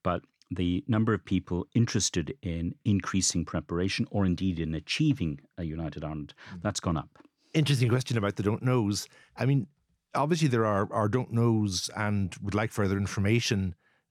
but the number of people interested in increasing preparation or indeed in achieving a united ireland that's gone up interesting question about the don't knows i mean Obviously, there are, are don't knows and would like further information